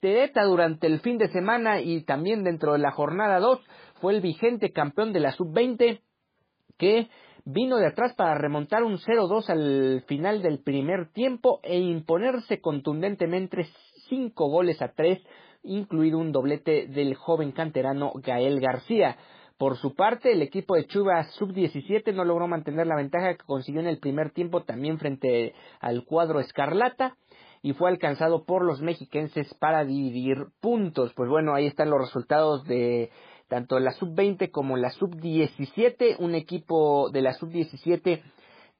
durante el fin de semana y también dentro de la jornada 2 fue el vigente campeón de la sub 20 que vino de atrás para remontar un 0-2 al final del primer tiempo e imponerse contundentemente 5 goles a 3 incluido un doblete del joven canterano Gael García por su parte, el equipo de Chuba, sub-17, no logró mantener la ventaja que consiguió en el primer tiempo también frente al cuadro escarlata y fue alcanzado por los mexiquenses para dividir puntos. Pues bueno, ahí están los resultados de tanto la sub-20 como la sub-17. Un equipo de la sub-17